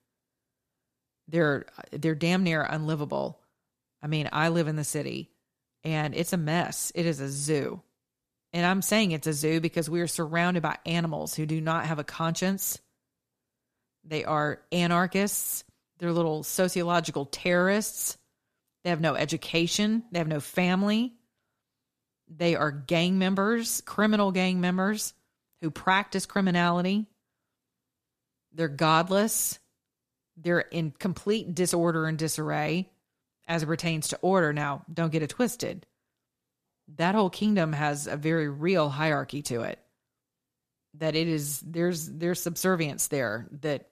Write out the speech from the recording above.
They're they're damn near unlivable. I mean, I live in the city and it's a mess. It is a zoo. And I'm saying it's a zoo because we are surrounded by animals who do not have a conscience. They are anarchists. They're little sociological terrorists. They have no education. They have no family. They are gang members, criminal gang members who practice criminality. They're godless. They're in complete disorder and disarray. As it pertains to order, now don't get it twisted. that whole kingdom has a very real hierarchy to it that it is there's there's subservience there that